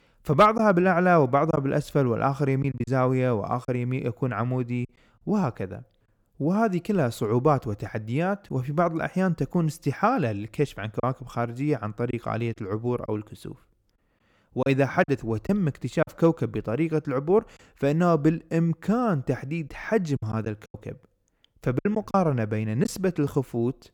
فبعضها بالاعلى وبعضها بالاسفل والاخر يميل بزاوية واخر يميل يكون عمودي وهكذا وهذه كلها صعوبات وتحديات وفي بعض الأحيان تكون استحالة للكشف عن كواكب خارجية عن طريق آلية العبور أو الكسوف وإذا حدث وتم اكتشاف كوكب بطريقة العبور فإنه بالإمكان تحديد حجم هذا الكوكب فبالمقارنة بين نسبة الخفوت